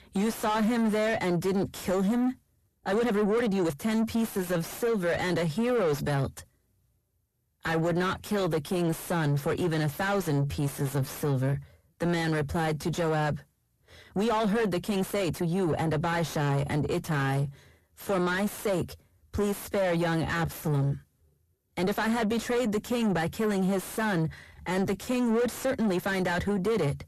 You saw him there and didn't kill him? I would have rewarded you with ten pieces of silver and a hero's belt. I would not kill the king's son for even a thousand pieces of silver, the man replied to Joab. We all heard the king say to you and Abishai and Ittai For my sake, please spare young Absalom. And if I had betrayed the king by killing his son, and the king would certainly find out who did it,